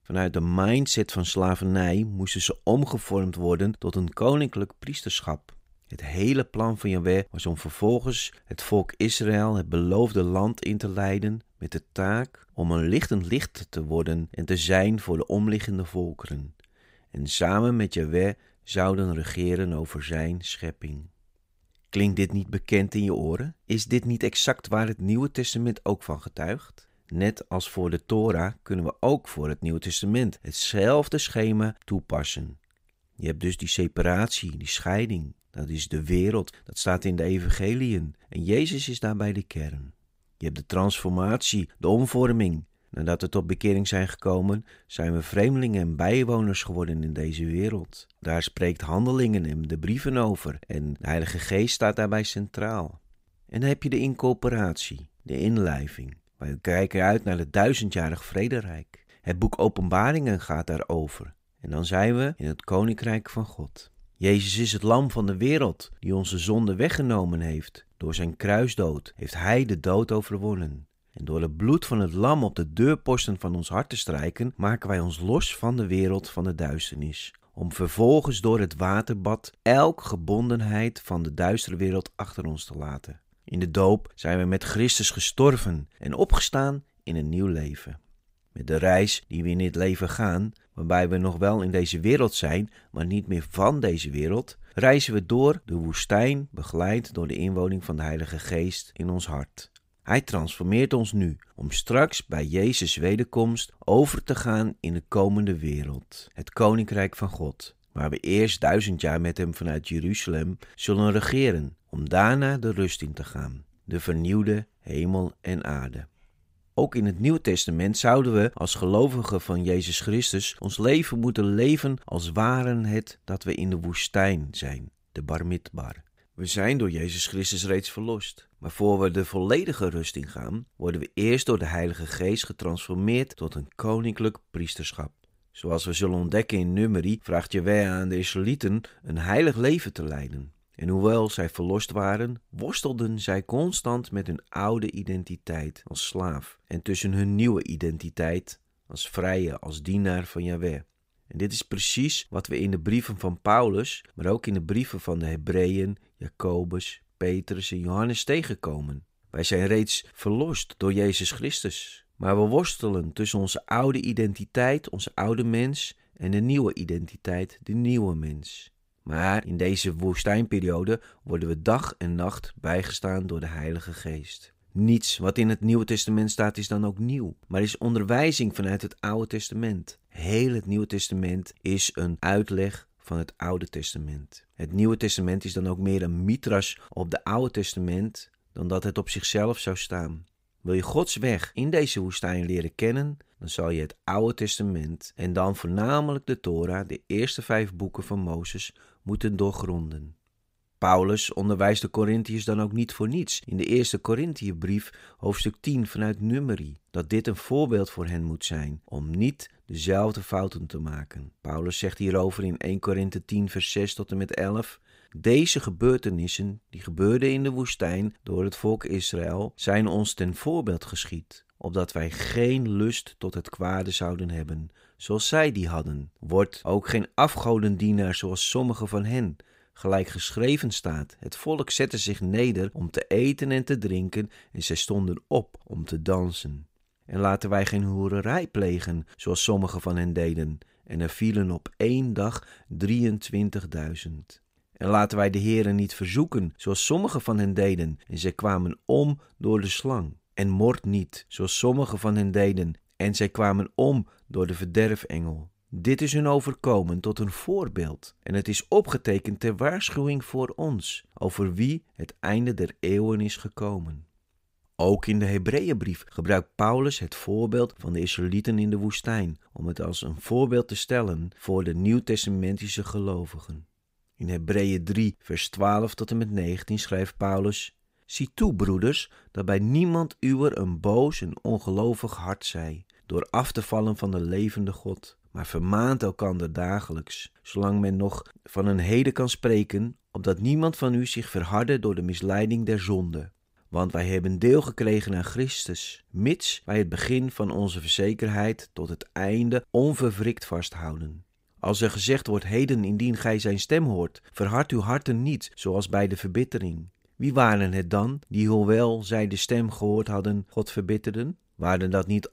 Vanuit de mindset van slavernij moesten ze omgevormd worden tot een koninklijk priesterschap. Het hele plan van Jah was om vervolgens het volk Israël het beloofde land in te leiden met de taak om een lichtend licht te worden en te zijn voor de omliggende volkeren, en samen met Jav zouden regeren over zijn schepping. Klinkt dit niet bekend in je oren? Is dit niet exact waar het Nieuwe Testament ook van getuigt? Net als voor de Torah kunnen we ook voor het Nieuwe Testament hetzelfde schema toepassen: je hebt dus die separatie, die scheiding, dat is de wereld, dat staat in de Evangeliën en Jezus is daarbij de kern. Je hebt de transformatie, de omvorming. Nadat we tot bekering zijn gekomen, zijn we vreemdelingen en bijwoners geworden in deze wereld. Daar spreekt Handelingen en de brieven over, en de Heilige Geest staat daarbij centraal. En dan heb je de incorporatie, de inlijving. We kijken uit naar het Duizendjarig Vrederijk. Het Boek Openbaringen gaat daarover. En dan zijn we in het Koninkrijk van God. Jezus is het Lam van de wereld, die onze zonde weggenomen heeft. Door zijn kruisdood heeft hij de dood overwonnen. En door het bloed van het lam op de deurposten van ons hart te strijken, maken wij ons los van de wereld van de duisternis. Om vervolgens door het waterbad elk gebondenheid van de duistere wereld achter ons te laten. In de doop zijn we met Christus gestorven en opgestaan in een nieuw leven. Met de reis die we in dit leven gaan, waarbij we nog wel in deze wereld zijn, maar niet meer van deze wereld, reizen we door de woestijn, begeleid door de inwoning van de Heilige Geest in ons hart. Hij transformeert ons nu, om straks bij Jezus wederkomst over te gaan in de komende wereld, het Koninkrijk van God, waar we eerst duizend jaar met Hem vanuit Jeruzalem zullen regeren, om daarna de rust in te gaan, de vernieuwde hemel en aarde. Ook in het Nieuwe Testament zouden we, als gelovigen van Jezus Christus, ons leven moeten leven als waren het dat we in de woestijn zijn, de barmitbar. We zijn door Jezus Christus reeds verlost, maar voor we de volledige rust in gaan, worden we eerst door de Heilige Geest getransformeerd tot een koninklijk priesterschap. Zoals we zullen ontdekken in numeri vraagt Jwe aan de Israëlieten een heilig leven te leiden, en hoewel zij verlost waren, worstelden zij constant met hun oude identiteit als slaaf en tussen hun nieuwe identiteit als vrije, als dienaar van Jav. En dit is precies wat we in de brieven van Paulus, maar ook in de brieven van de Hebreeën. Jacobus, Petrus en Johannes tegenkomen. Wij zijn reeds verlost door Jezus Christus, maar we worstelen tussen onze oude identiteit, onze oude mens, en de nieuwe identiteit, de nieuwe mens. Maar in deze woestijnperiode worden we dag en nacht bijgestaan door de Heilige Geest. Niets wat in het Nieuwe Testament staat is dan ook nieuw, maar is onderwijzing vanuit het Oude Testament. Heel het Nieuwe Testament is een uitleg. Van het Oude Testament. Het Nieuwe Testament is dan ook meer een mitras op het Oude Testament dan dat het op zichzelf zou staan. Wil je Gods weg in deze woestijn leren kennen, dan zal je het Oude Testament en dan voornamelijk de Tora, de eerste vijf boeken van Mozes, moeten doorgronden. Paulus onderwijst de Corinthiërs dan ook niet voor niets in de eerste Corinthië-brief, hoofdstuk 10 vanuit Numeri, dat dit een voorbeeld voor hen moet zijn om niet Dezelfde fouten te maken. Paulus zegt hierover in 1 Korinthe 10, vers 6 tot en met 11: Deze gebeurtenissen die gebeurden in de woestijn door het volk Israël zijn ons ten voorbeeld geschiet, opdat wij geen lust tot het kwade zouden hebben, zoals zij die hadden, wordt ook geen afgodendienaar zoals sommigen van hen, gelijk geschreven staat. Het volk zette zich neder om te eten en te drinken en zij stonden op om te dansen. En laten wij geen hoererij plegen, zoals sommige van hen deden, en er vielen op één dag drieëntwintigduizend. En laten wij de heren niet verzoeken, zoals sommige van hen deden, en zij kwamen om door de slang. En moord niet, zoals sommige van hen deden, en zij kwamen om door de verderfengel. Dit is hun overkomen tot een voorbeeld, en het is opgetekend ter waarschuwing voor ons over wie het einde der eeuwen is gekomen. Ook in de Hebreeënbrief gebruikt Paulus het voorbeeld van de Israelieten in de woestijn om het als een voorbeeld te stellen voor de Nieuw-Testamentische gelovigen. In Hebreeën 3, vers 12 tot en met 19 schrijft Paulus: Zie toe, broeders, dat bij niemand uwer een boos en ongelovig hart zij door af te vallen van de levende God, maar vermaant elkaar dagelijks, zolang men nog van een heden kan spreken, opdat niemand van u zich verharde door de misleiding der zonde. Want wij hebben deel gekregen aan Christus, mits wij het begin van onze verzekerheid tot het einde onverwrikt vasthouden. Als er gezegd wordt: heden indien gij zijn stem hoort, verhard uw harten niet zoals bij de verbittering. Wie waren het dan die, hoewel zij de stem gehoord hadden, God verbitterden? Waren dat niet